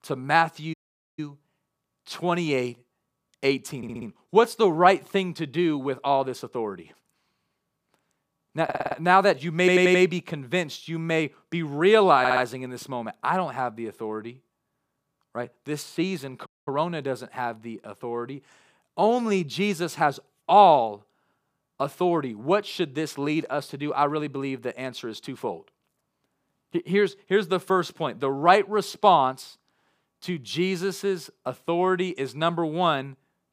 to Matthew 28 18? What's the right thing to do with all this authority? Now, now that you may be convinced, you may be realizing in this moment, I don't have the authority, right? This season, corona doesn't have the authority. Only Jesus has all authority. What should this lead us to do? I really believe the answer is twofold. Here's, here's the first point. The right response to Jesus's authority is number one,